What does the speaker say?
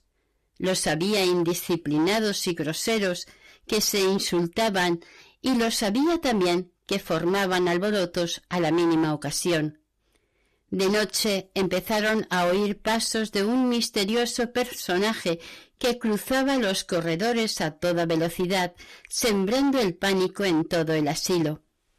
Los había indisciplinados y groseros que se insultaban y los había también que formaban alborotos a la mínima ocasión. De noche empezaron a oír pasos de un misterioso personaje que cruzaba los corredores a toda velocidad, sembrando el pánico en todo el asilo.